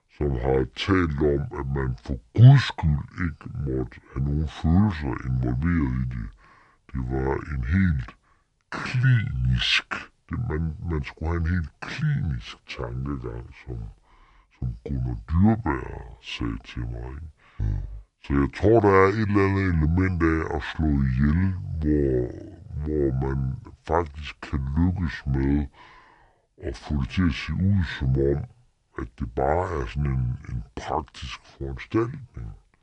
som har talt om, at man for guds skyld ikke måtte have nogen følelser involveret i det. Det var en helt klinisk... Man skulle have en helt klinisk tankegang, som som Gunnar Dyrbær sagde til mig. Ikke? Mm. Så jeg tror, der er et eller andet element af at slå ihjel, hvor, hvor man faktisk kan lykkes med at få det til at se ud som om, at det bare er sådan en, en praktisk foranstaltning.